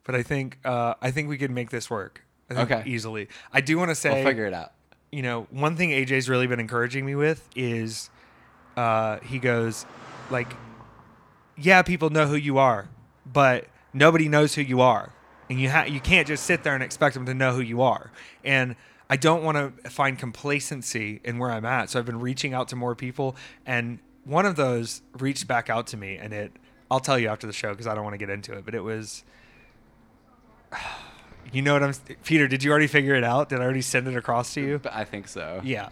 but i think uh, i think we could make this work I think okay. easily i do want to say we'll figure it out you know one thing aj's really been encouraging me with is uh, he goes like yeah people know who you are but nobody knows who you are and you, ha- you can't just sit there and expect them to know who you are and i don't want to find complacency in where i'm at so i've been reaching out to more people and one of those reached back out to me, and it, I'll tell you after the show because I don't want to get into it, but it was, you know what I'm, Peter, did you already figure it out? Did I already send it across to you? I think so. Yeah.